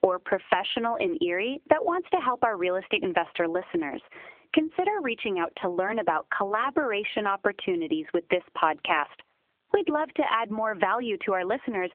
or professional in Erie that wants to help our real estate investor listeners, consider reaching out to learn about collaboration opportunities with this podcast. We'd love to add more value to our listeners